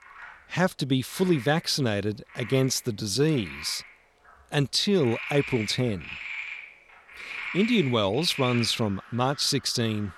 have to be fully vaccinated against the disease until April 10. Indian Wells runs from March 16